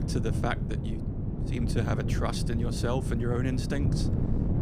to the fact that you seem to have a trust in yourself and your own instincts,